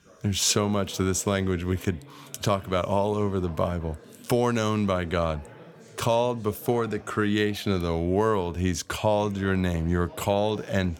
There's so much to this language we could talk about all over the Bible, foreknown by God. called before the creation of the world, He's called your name. You're called and